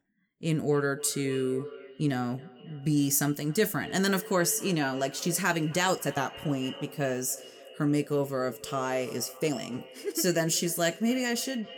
in order to, you know, be something different. And then, of course, you know, like she's having doubts at that point because, her makeover of ty is failing so then she's like maybe i should